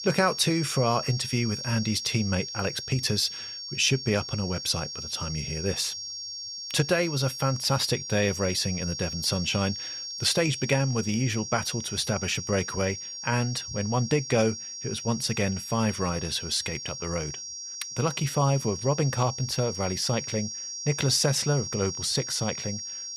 Look out too for our interview with Andy's teammate Alex Peters, which should be up on our website by the time you hear this. Today was a fantastic day of racing in the Devon sunshine. The stage began with the usual battle to establish a breakaway, and when one did go, it was once again five riders who escaped up the road. The lucky five were Robin Carpenter of Rally Cycling, Nicholas Sessler of Global Six Cycling.